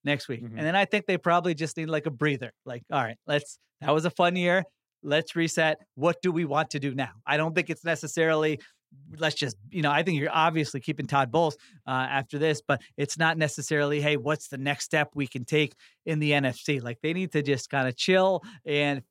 next week, mm-hmm. and then I think they probably just need like a breather. Like, all right, let's. That was a fun year. Let's reset. What do we want to do now? I don't think it's necessarily. Let's just, you know, I think you're obviously keeping Todd Bowles uh, after this, but it's not necessarily. Hey, what's the next step we can take in the NFC? Like they need to just kind of chill and